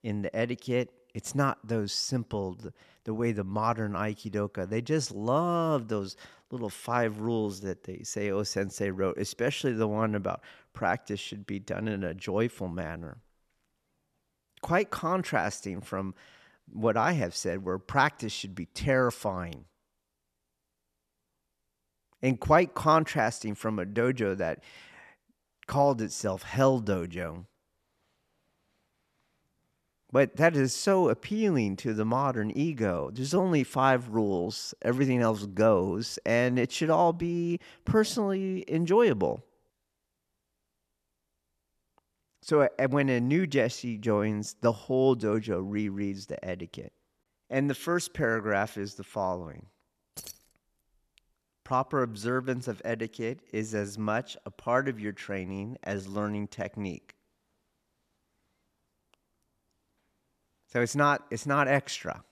in the etiquette, it's not those simple, the, the way the modern Aikidoka, they just love those little five rules that they say O oh, sensei wrote, especially the one about practice should be done in a joyful manner. Quite contrasting from. What I have said, where practice should be terrifying and quite contrasting from a dojo that called itself Hell Dojo, but that is so appealing to the modern ego. There's only five rules, everything else goes, and it should all be personally enjoyable. So, when a new Jesse joins, the whole dojo rereads the etiquette. And the first paragraph is the following Proper observance of etiquette is as much a part of your training as learning technique. So, it's not, it's not extra,